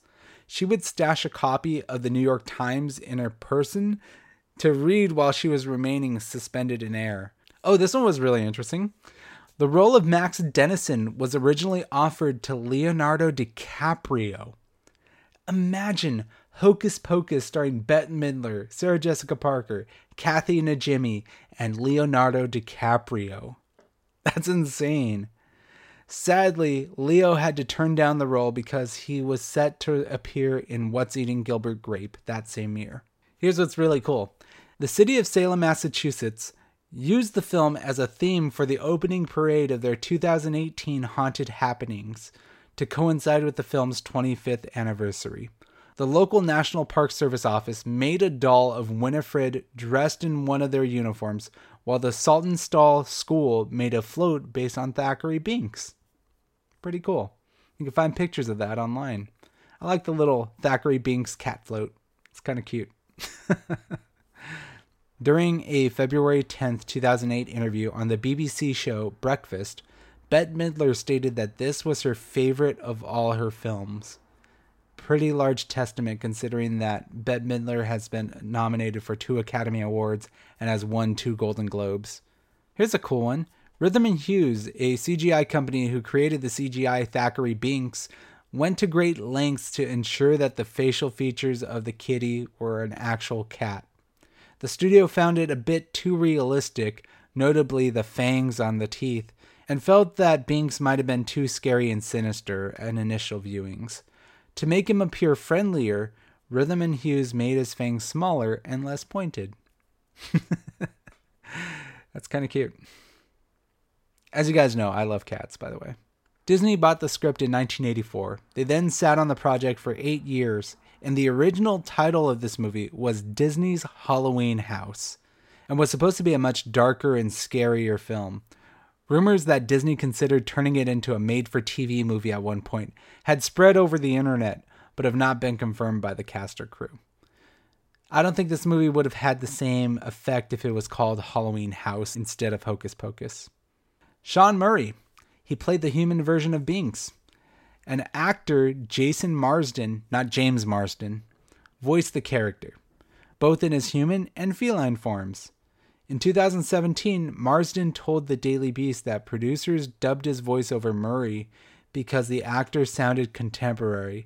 she would stash a copy of the New York Times in her person to read while she was remaining suspended in air. Oh, this one was really interesting. The role of Max Dennison was originally offered to Leonardo DiCaprio. Imagine hocus pocus starring bette midler sarah jessica parker kathy najimy and leonardo dicaprio that's insane sadly leo had to turn down the role because he was set to appear in what's eating gilbert grape that same year here's what's really cool the city of salem massachusetts used the film as a theme for the opening parade of their 2018 haunted happenings to coincide with the film's 25th anniversary the local national park service office made a doll of winifred dressed in one of their uniforms while the saltonstall school made a float based on thackeray binks pretty cool you can find pictures of that online i like the little thackeray binks cat float it's kind of cute during a february 10 2008 interview on the bbc show breakfast bette midler stated that this was her favorite of all her films Pretty large testament considering that Bette Midler has been nominated for two Academy Awards and has won two Golden Globes. Here's a cool one. Rhythm and Hughes, a CGI company who created the CGI Thackeray Binks, went to great lengths to ensure that the facial features of the kitty were an actual cat. The studio found it a bit too realistic, notably the fangs on the teeth, and felt that Binks might have been too scary and sinister in initial viewings. To make him appear friendlier, Rhythm and Hughes made his fangs smaller and less pointed. That's kind of cute. As you guys know, I love cats, by the way. Disney bought the script in 1984. They then sat on the project for eight years, and the original title of this movie was Disney's Halloween House and was supposed to be a much darker and scarier film rumors that disney considered turning it into a made-for-tv movie at one point had spread over the internet but have not been confirmed by the cast or crew. i don't think this movie would have had the same effect if it was called halloween house instead of hocus pocus. sean murray he played the human version of binks an actor jason marsden not james marsden voiced the character both in his human and feline forms. In 2017, Marsden told the Daily Beast that producers dubbed his voice over Murray because the actor sounded contemporary,